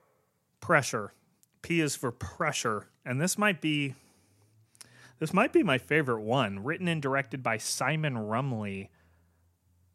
Pressure. P is for pressure. And this might be this might be my favorite one written and directed by Simon Rumley.